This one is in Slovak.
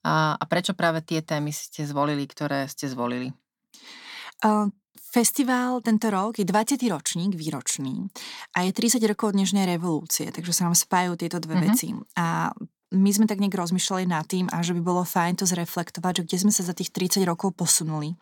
a, a prečo práve tie témy ste zvolili, ktoré ste zvolili. Festival tento rok je 20. ročník výročný a je 30 rokov dnešnej revolúcie, takže sa nám spájajú tieto dve mm-hmm. veci. A my sme tak niekto rozmýšľali nad tým a že by bolo fajn to zreflektovať, že kde sme sa za tých 30 rokov posunuli